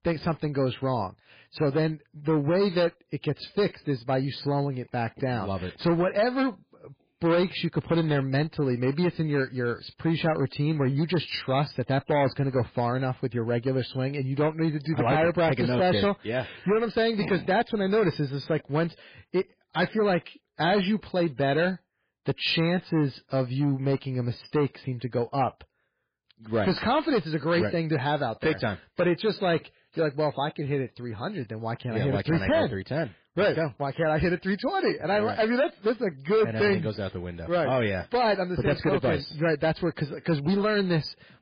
then something goes wrong. So then the way that it gets fixed is by you slowing it back down. Love it. So whatever. Breaks you could put in there mentally. Maybe it's in your your pre-shot routine where you just trust that that ball is going to go far enough with your regular swing, and you don't need to do the like chiropractic special. Here. Yeah, you know what I'm saying? Because yeah. that's when I notice is it's like once it, I feel like as you play better, the chances of you making a mistake seem to go up. Right. Because confidence is a great right. thing to have out there, big time. But it's just like you're like, well, if I can hit it 300, then why can't yeah, I hit it can 310? 310. Right. Let's go. Why can't I hit a three twenty? And right. I, I, mean, that's that's a good and thing. And everything goes out the window. Right. Oh yeah. But on the but same. That's token, good advice. Right. That's where because because we learned this